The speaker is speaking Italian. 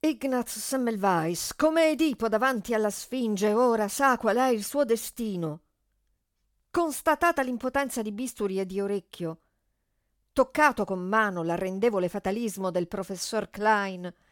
Ignaz Semmelweis, come Edipo davanti alla Sfinge, ora sa qual è il suo destino. Constatata l'impotenza di bisturi e di orecchio, toccato con mano l'arrendevole fatalismo del professor Klein,